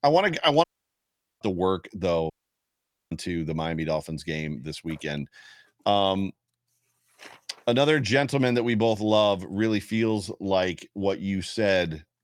I want to, I want about the work though, on to the Miami Dolphins game this weekend. Um, Another gentleman that we both love really feels like what you said